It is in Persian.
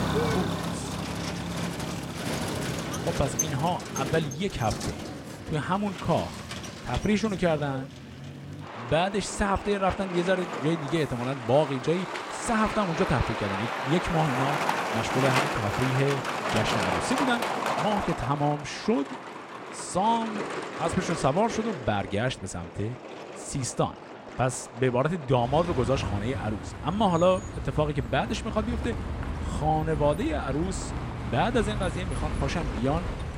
بوز. خب پس اینها اول یک هفته توی همون کاخ رو کردن بعدش سه هفته رفتن یه ذره جای دیگه احتمالا باقی جایی سه هفته هم اونجا تفریح کردن یک ماه اینا مشغول همین تفریح جشن عروسی بودن ماه که تمام شد سام از پشت سوار شد و برگشت به سمت سیستان پس به عبارت داماد رو گذاشت خانه عروس اما حالا اتفاقی که بعدش میخواد بیفته خانواده عروس بعد از این قضیه میخوان پاشن بیان